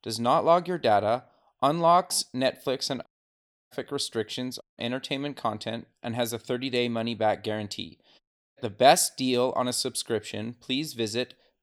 does not log your data, unlocks Netflix and geographic restrictions on entertainment content, and has a 30 day money back guarantee. get the best deal on a subscription, please visit